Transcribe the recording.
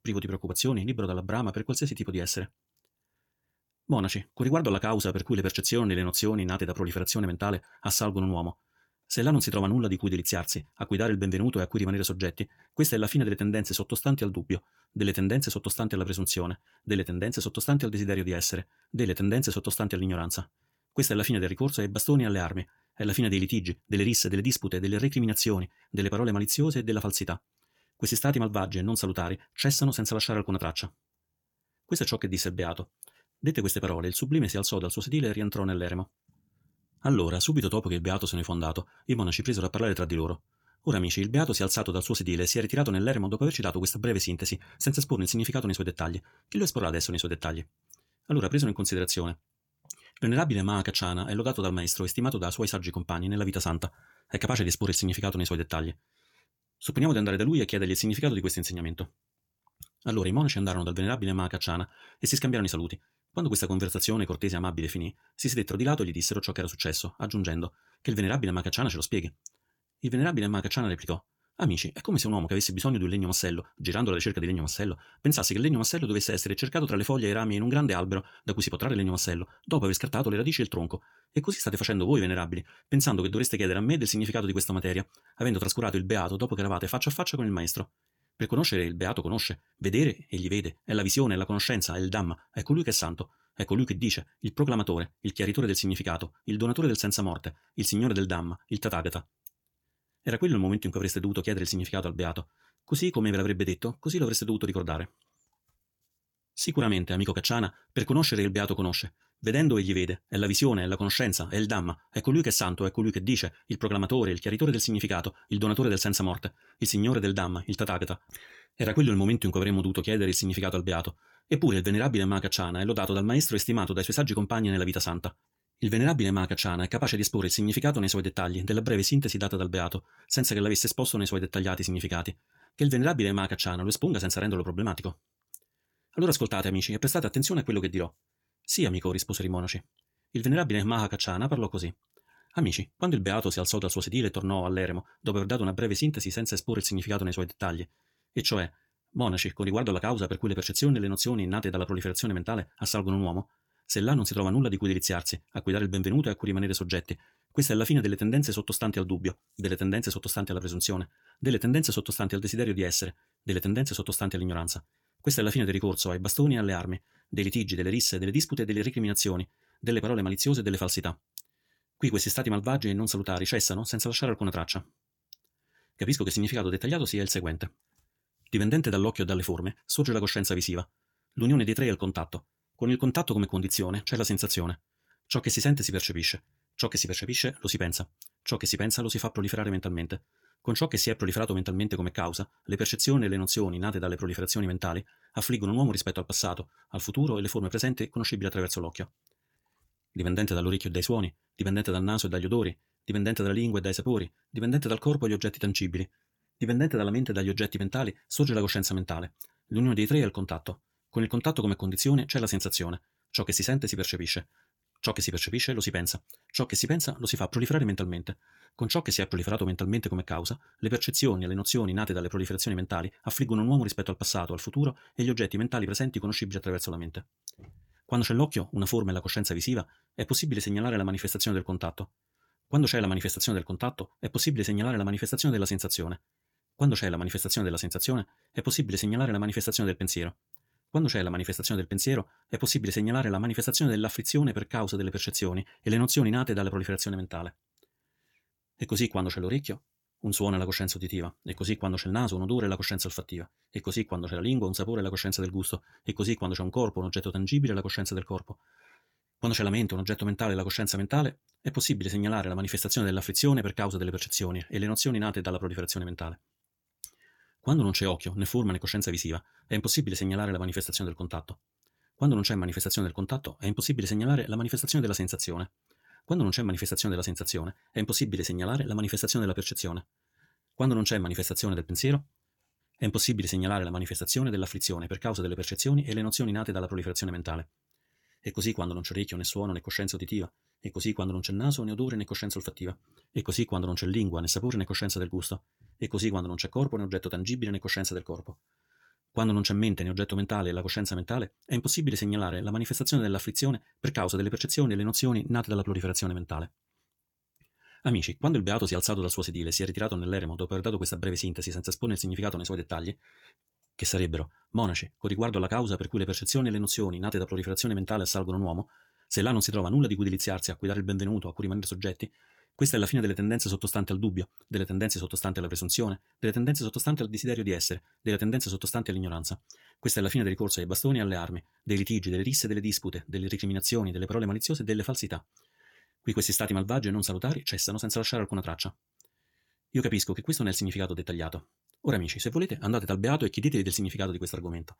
privo di preoccupazioni, libero dalla brama per qualsiasi tipo di essere. Monaci, con riguardo alla causa per cui le percezioni e le nozioni, nate da proliferazione mentale, assalgono un uomo, se là non si trova nulla di cui deliziarsi, a cui dare il benvenuto e a cui rimanere soggetti, questa è la fine delle tendenze sottostanti al dubbio, delle tendenze sottostanti alla presunzione delle tendenze sottostanti al desiderio di essere, delle tendenze sottostanti all'ignoranza. Questa è la fine del ricorso ai bastoni e alle armi, è la fine dei litigi, delle risse, delle dispute, delle recriminazioni, delle parole maliziose e della falsità. Questi stati malvagi e non salutari cessano senza lasciare alcuna traccia. Questo è ciò che disse il Beato. Dette queste parole, il sublime si alzò dal suo sedile e rientrò nell'eremo. Allora, subito dopo che il beato se ne fu andato, i monaci presero a parlare tra di loro. Ora, amici, il beato si è alzato dal suo sedile e si è ritirato nell'eremo dopo averci dato questa breve sintesi, senza esporne il significato nei suoi dettagli. Chi lo esporrà adesso nei suoi dettagli? Allora, presero in considerazione. Venerabile Maakacana è lodato dal maestro e stimato da suoi saggi compagni nella vita santa. È capace di esporre il significato nei suoi dettagli. Supponiamo di andare da lui e chiedergli il significato di questo insegnamento. Allora i monaci andarono dal Venerabile Maakacciana e si scambiarono i saluti. Quando questa conversazione cortese e amabile finì, si sedettero di lato e gli dissero ciò che era successo, aggiungendo. Che il Venerabile Amma Cacciana ce lo spieghi. Il Venerabile Amma Cacciana replicò: Amici, è come se un uomo che avesse bisogno di un legno massello, girando la ricerca di legno massello, pensasse che il legno massello dovesse essere cercato tra le foglie e i rami in un grande albero da cui si può trarre il legno massello, dopo aver scartato le radici e il tronco. E così state facendo voi, venerabili, pensando che dovreste chiedere a me del significato di questa materia. Avendo trascurato il beato dopo che eravate faccia a faccia con il Maestro. Per conoscere, il beato conosce. Vedere, egli vede. È la visione, è la conoscenza, è il Dhamma, è colui che è santo, è colui che dice, il proclamatore, il chiaritore del significato, il donatore del senza morte, il signore del Dhamma, il Tathagata. Era quello il momento in cui avreste dovuto chiedere il significato al beato. Così come ve l'avrebbe detto, così lo avreste dovuto ricordare. Sicuramente, amico Cacciana, per conoscere il beato conosce. Vedendo, egli vede. È la visione, è la conoscenza, è il Dhamma, è colui che è santo, è colui che dice, il proclamatore, il chiaritore del significato, il donatore del senza morte, il signore del Dhamma, il Tathagata. Era quello il momento in cui avremmo dovuto chiedere il significato al beato. Eppure il Venerabile Mahakachana è lodato dal Maestro e stimato dai suoi saggi compagni nella vita santa. Il Venerabile Mahakachana è capace di esporre il significato nei suoi dettagli della breve sintesi data dal beato, senza che l'avesse esposto nei suoi dettagliati significati. Che il Venerabile Mahakachana lo esponga senza renderlo problematico. Allora ascoltate, amici, e prestate attenzione a quello che dirò. Sì, amico, risposero i monaci. Il venerabile Maha Kachana parlò così. Amici, quando il beato si alzò dal suo sedile e tornò all'eremo, dopo aver dato una breve sintesi senza esporre il significato nei suoi dettagli, e cioè, monaci, con riguardo alla causa per cui le percezioni e le nozioni nate dalla proliferazione mentale assalgono un uomo, se là non si trova nulla di cui deliziarsi, a cui dare il benvenuto e a cui rimanere soggetti, questa è la fine delle tendenze sottostanti al dubbio, delle tendenze sottostanti alla presunzione, delle tendenze sottostanti al desiderio di essere, delle tendenze sottostanti all'ignoranza. Questa è la fine del ricorso ai bastoni e alle armi, dei litigi, delle risse, delle dispute e delle recriminazioni, delle parole maliziose e delle falsità questi stati malvagi e non salutari cessano senza lasciare alcuna traccia. Capisco che il significato dettagliato sia il seguente. Dipendente dall'occhio e dalle forme, sorge la coscienza visiva. L'unione dei tre è il contatto. Con il contatto come condizione c'è cioè la sensazione. Ciò che si sente si percepisce. Ciò che si percepisce lo si pensa. Ciò che si pensa lo si fa proliferare mentalmente. Con ciò che si è proliferato mentalmente come causa, le percezioni e le nozioni nate dalle proliferazioni mentali affliggono un uomo rispetto al passato, al futuro e le forme presenti conoscibili attraverso l'occhio. Dipendente dall'orecchio e dai suoni, dipendente dal naso e dagli odori, dipendente dalla lingua e dai sapori, dipendente dal corpo e gli oggetti tangibili, Dipendente dalla mente e dagli oggetti mentali, sorge la coscienza mentale. L'unione dei tre è il contatto. Con il contatto come condizione c'è la sensazione. Ciò che si sente si percepisce. Ciò che si percepisce lo si pensa. Ciò che si pensa lo si fa proliferare mentalmente. Con ciò che si è proliferato mentalmente come causa, le percezioni e le nozioni nate dalle proliferazioni mentali affliggono un uomo rispetto al passato, al futuro e gli oggetti mentali presenti conoscibili attraverso la mente. Quando c'è l'occhio, una forma e la coscienza visiva, è possibile segnalare la manifestazione del contatto. Quando c'è la manifestazione del contatto, è possibile segnalare la manifestazione della sensazione. Quando c'è la manifestazione della sensazione, è possibile segnalare la manifestazione del pensiero. Quando c'è la manifestazione del pensiero, è possibile segnalare la manifestazione dell'afflizione per causa delle percezioni e le nozioni nate dalla proliferazione mentale. E così quando c'è l'orecchio, un suono è la coscienza uditiva, e così quando c'è il naso, un odore è la coscienza olfattiva, e così quando c'è la lingua, un sapore è la coscienza del gusto. E così, quando c'è un corpo, un oggetto tangibile e la coscienza del corpo. Quando c'è la mente, un oggetto mentale e la coscienza mentale, è possibile segnalare la manifestazione dell'afflizione per causa delle percezioni e le nozioni nate dalla proliferazione mentale. Quando non c'è occhio, né forma né coscienza visiva, è impossibile segnalare la manifestazione del contatto. Quando non c'è manifestazione del contatto è impossibile segnalare la manifestazione della sensazione. Quando non c'è manifestazione della sensazione è impossibile segnalare la manifestazione della percezione. Quando non c'è manifestazione del pensiero è impossibile segnalare la manifestazione dell'afflizione per causa delle percezioni e le nozioni nate dalla proliferazione mentale. E così quando non c'è orecchio né suono né coscienza uditiva, e così quando non c'è naso né odore né coscienza olfattiva, e così quando non c'è lingua né sapore né coscienza del gusto, e così quando non c'è corpo né oggetto tangibile né coscienza del corpo. Quando non c'è mente né oggetto mentale e la coscienza mentale, è impossibile segnalare la manifestazione dell'afflizione per causa delle percezioni e le nozioni nate dalla proliferazione mentale. Amici, quando il beato si è alzato dal suo sedile e si è ritirato nell'eremo dopo aver dato questa breve sintesi senza esporre il significato nei suoi dettagli, che sarebbero monaci con riguardo alla causa per cui le percezioni e le nozioni nate da proliferazione mentale assalgono un uomo, se là non si trova nulla di cui deliziarsi, a cui dare il benvenuto, a cui rimanere soggetti, questa è la fine delle tendenze sottostanti al dubbio, delle tendenze sottostanti alla presunzione, delle tendenze sottostanti al desiderio di essere, delle tendenze sottostanti all'ignoranza. Questa è la fine dei ricorsi ai bastoni e alle armi, dei litigi, delle risse, delle dispute, delle ricriminazioni, delle parole maliziose e delle falsità. Qui questi stati malvagi e non salutari cessano senza lasciare alcuna traccia. Io capisco che questo non è il significato dettagliato. Ora amici, se volete andate dal Beato e chiedetevi del significato di questo argomento.